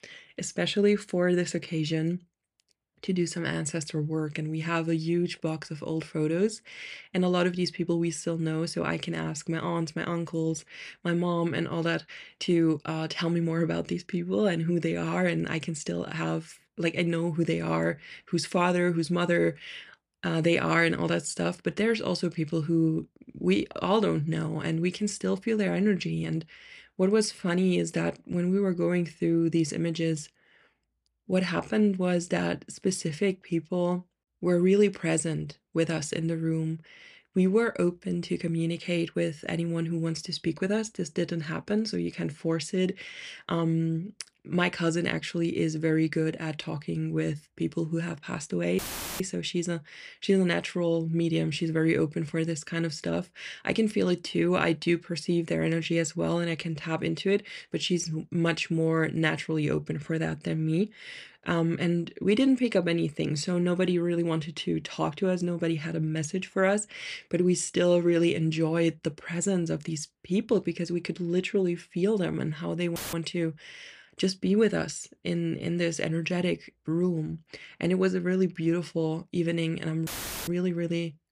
especially for this occasion. To do some ancestor work, and we have a huge box of old photos. And a lot of these people we still know. So I can ask my aunts, my uncles, my mom, and all that to uh, tell me more about these people and who they are. And I can still have, like, I know who they are, whose father, whose mother uh, they are, and all that stuff. But there's also people who we all don't know, and we can still feel their energy. And what was funny is that when we were going through these images, what happened was that specific people were really present with us in the room we were open to communicate with anyone who wants to speak with us this didn't happen so you can force it um my cousin actually is very good at talking with people who have passed away so she's a she's a natural medium she's very open for this kind of stuff i can feel it too i do perceive their energy as well and i can tap into it but she's much more naturally open for that than me um, and we didn't pick up anything so nobody really wanted to talk to us nobody had a message for us but we still really enjoyed the presence of these people because we could literally feel them and how they want to just be with us in in this energetic room, and it was a really beautiful evening. And I'm really, really